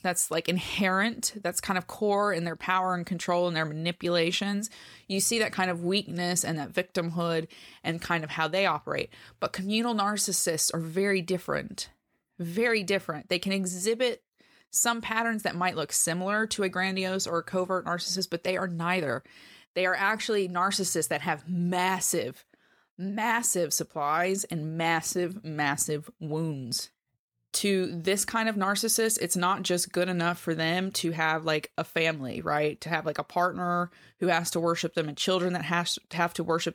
That's like inherent, that's kind of core in their power and control and their manipulations. You see that kind of weakness and that victimhood and kind of how they operate. But communal narcissists are very different, very different. They can exhibit some patterns that might look similar to a grandiose or a covert narcissist, but they are neither. They are actually narcissists that have massive, massive supplies and massive, massive wounds. To this kind of narcissist, it's not just good enough for them to have like a family, right? To have like a partner who has to worship them and children that has to have to worship